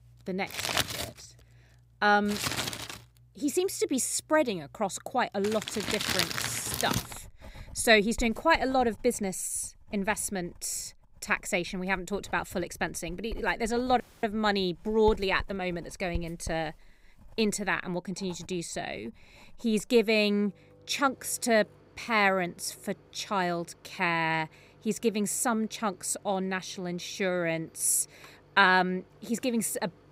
the next budget, um, he seems to be spreading across quite a lot of different stuff. So he's doing quite a lot of business investment taxation. We haven't talked about full expensing, but he, like there's a lot of money broadly at the moment that's going into into that and will continue to do so. He's giving chunks to parents for childcare. He's giving some chunks on national insurance. Um, he's giving a